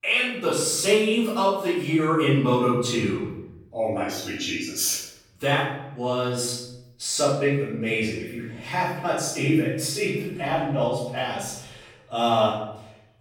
And the save of the year in Moto 2. Oh my sweet Jesus. That was something amazing. If you have not seen Adam Stephen Adendall's pass, uh, uh